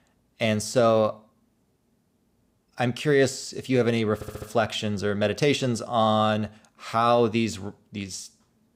And so I'm curious if you have any reflections or meditations on how these these